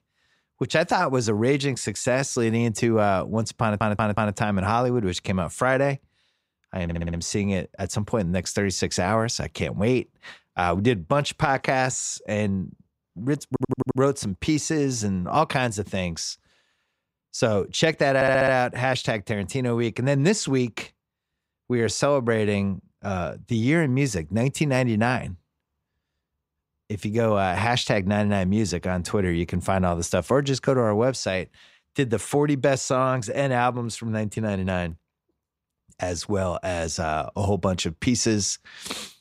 Which I thought was a raging success, leading into uh, Once Upon a Time in Hollywood, which came out Friday. I am seeing it at some point in the next thirty six hours. So I can't wait. Uh, we did a bunch of podcasts and wrote some pieces and all kinds of things. So check that out. Hashtag Tarantino Week. And then this week, we are celebrating uh, the year in music, nineteen ninety nine. If you go uh, hashtag ninety nine music on Twitter, you can find all the stuff. Or just go to our website. Did the 40 best songs and albums from 1999, as well as uh, a whole bunch of pieces.